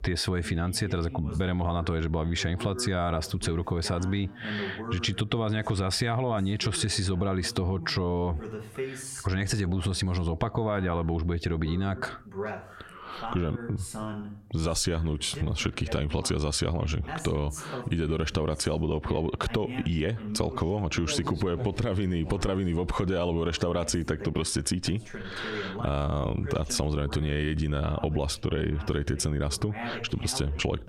tie svoje financie. Teraz ako berem na to, že bola vyššia inflácia, rastúce úrokové sadzby. Že či toto vás nejako zasiahlo a niečo ste si zobrali z toho, čo akože nechcete v budúcnosti možno zopakovať, alebo už budete robiť inak? Akože zasiahnuť, na no, všetkých tá inflácia zasiahla, že kto ide do reštaurácie alebo do obchodu, alebo kto je celkovo, a či už si kupuje potraviny, potraviny v obchode alebo v reštaurácii, tak to proste cíti. A, a samozrejme to nie je jediná oblasť, v ktorej, v ktorej tie ceny rastú, že to proste človek